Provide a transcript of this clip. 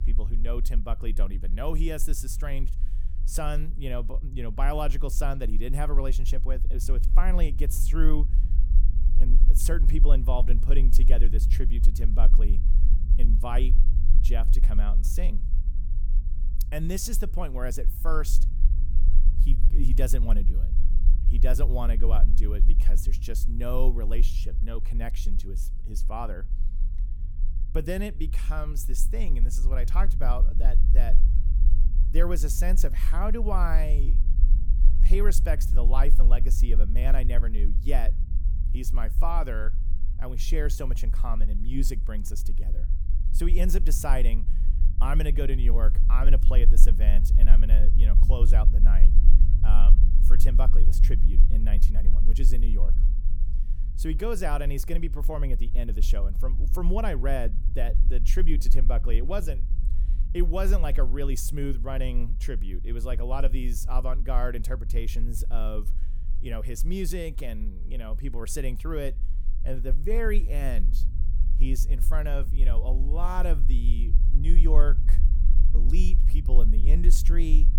people who know Tim Buckley don't even know he has this estranged son. You know, you know, biological son that he didn't have a relationship with. And so it finally it gets through and certain people involved in putting together this tribute to Tim Buckley invite Jeff to come out and sing. And this is the point whereas at first he he doesn't want to do it. He doesn't want to go out and do it because there's just no relationship, no connection to his his father. But then it becomes this thing and this is what I talked about that that there was a sense of how do I pay respects to the life and legacy of a man I never knew yet? He's my father, and we share so much in common, and music brings us together. So he ends up deciding, I'm gonna go to New York. I'm gonna play at this event, and I'm gonna, you know, close out the night um, for Tim Buckley, this tribute in 1991, which is in New York. So he goes out, and he's gonna be performing at the end of the show. And from from what I read, that the tribute to Tim Buckley, it wasn't it wasn't like a really smooth running tribute. It was like a lot of these avant garde interpretations of. You know, his music and, you know, people were sitting through it. And at the very end, he's in front of, you know, a lot of the New York elite people in the industry,